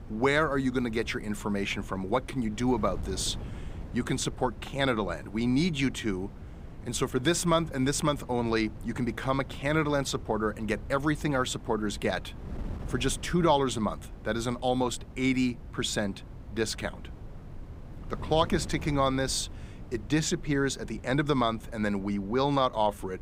Where are you going to get your information from? What can you do about this? You can support Canada Land. We need you to. And so for this month and this month only, you can become a Canada Land supporter and get everything our supporters get for just $2 a month. That is an almost 80% discount. The clock is ticking on this it disappears at the end of the month and then we will not offer it